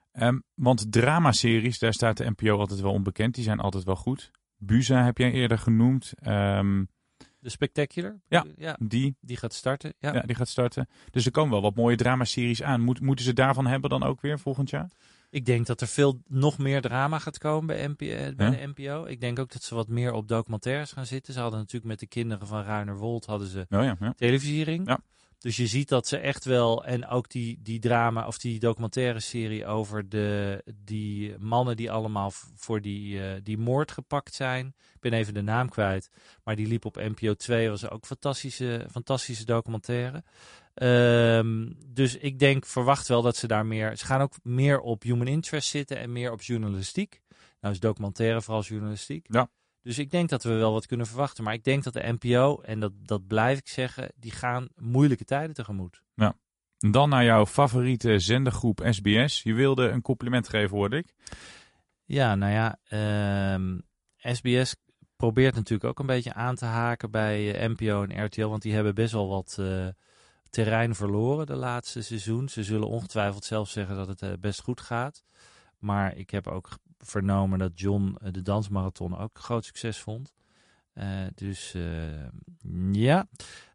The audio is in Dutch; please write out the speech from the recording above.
Um, want drama-series, daar staat de NPO altijd wel onbekend. Die zijn altijd wel goed. Buza, heb jij eerder genoemd? Um, de spectacular, ja, ja, die, die, gaat starten. Ja. Ja, die gaat starten. Dus er komen wel wat mooie drama-series aan. Moet, moeten ze daarvan hebben dan ook weer volgend jaar? Ik denk dat er veel nog meer drama gaat komen bij, MP- bij ja. de NPO. Ik denk ook dat ze wat meer op documentaires gaan zitten. Ze hadden natuurlijk met de kinderen van Ruinerwold Wold hadden ze oh ja, ja. televisiering. Ja. Dus je ziet dat ze echt wel. En ook die, die drama of die documentaire serie over de die mannen die allemaal voor die, uh, die moord gepakt zijn. Ik ben even de naam kwijt. Maar die liep op NPO 2, was ook fantastische, fantastische documentaire. Um, dus ik denk, verwacht wel dat ze daar meer... Ze gaan ook meer op human interest zitten en meer op journalistiek. Nou, is documentaire vooral journalistiek. Ja. Dus ik denk dat we wel wat kunnen verwachten. Maar ik denk dat de NPO, en dat, dat blijf ik zeggen, die gaan moeilijke tijden tegemoet. Ja. Dan naar jouw favoriete zendegroep SBS. Je wilde een compliment geven, hoorde ik. Ja, nou ja. Um, SBS probeert natuurlijk ook een beetje aan te haken bij NPO en RTL. Want die hebben best wel wat... Uh, Terrein verloren de laatste seizoen. Ze zullen ongetwijfeld zelf zeggen dat het uh, best goed gaat. Maar ik heb ook vernomen dat John uh, de dansmarathon ook groot succes vond. Uh, dus uh, ja.